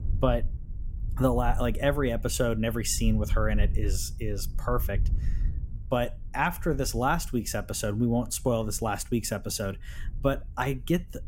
but the la like every episode and every scene with her in it is is perfect but after this last week's episode we won't spoil this last week's episode but i get the